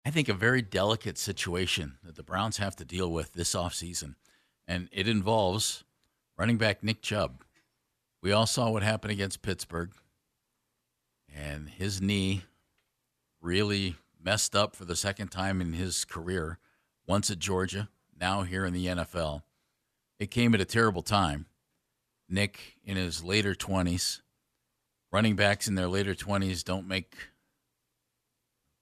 I think a very delicate situation that the Browns have to deal with this offseason, and it involves running back Nick Chubb. We all saw what happened against Pittsburgh, and his knee really messed up for the second time in his career. Once at Georgia, now here in the NFL, it came at a terrible time. Nick, in his later 20s, running backs in their later 20s don't make